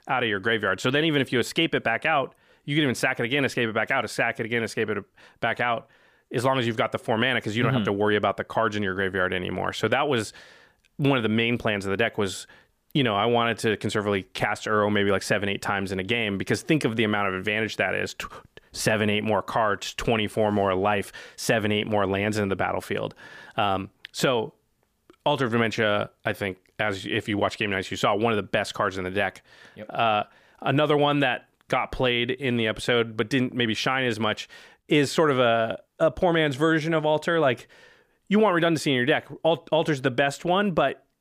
out of your graveyard. So then, even if you escape it back out, you can even sack it again, escape it back out, or sack it again, escape it back out, as long as you've got the four mana, because you mm-hmm. don't have to worry about the cards in your graveyard anymore. So that was one of the main plans of the deck was you know I wanted to conservatively cast Uro maybe like seven eight times in a game because think of the amount of advantage that is seven eight more cards 24 more life seven eight more lands in the battlefield um, so alter of dementia I think as if you watch game night nice, you saw one of the best cards in the deck yep. uh, another one that got played in the episode but didn't maybe shine as much is sort of a, a poor man's version of alter like you want redundancy in your deck alters the best one but